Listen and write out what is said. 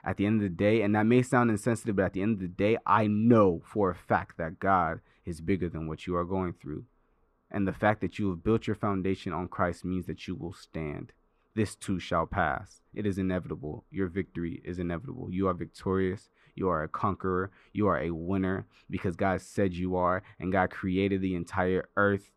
at the end of the day, and that may sound insensitive, but at the end of the day, I know for a fact that God is bigger than what you are going through. And the fact that you have built your foundation on Christ means that you will stand. This too shall pass. It is inevitable. Your victory is inevitable. You are victorious. You are a conqueror. You are a winner because God said you are. And God created the entire earth